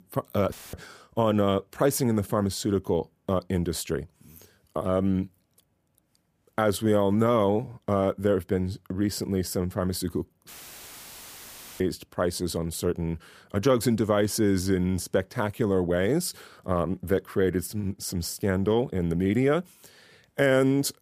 uh, sorry on uh, pricing in the pharmaceutical uh, industry um, as we all know, uh, there have been recently some pharmaceutical raised prices on certain uh, drugs and devices in spectacular ways um, that created some, some scandal in the media. And